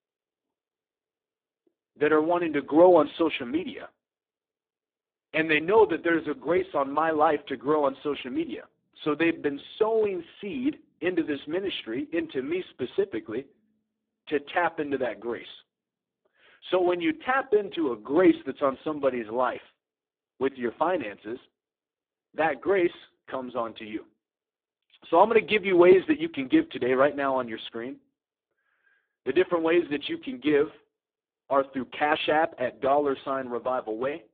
that are wanting to grow on social media and they know that there's a grace on my life to grow on social media so they've been sowing seed into this ministry into me specifically to tap into that grace so when you tap into a grace that's on somebody's life with your finances that grace comes onto you so i'm going to give you ways that you can give today right now on your screen the different ways that you can give are through cash app at dollar sign revival way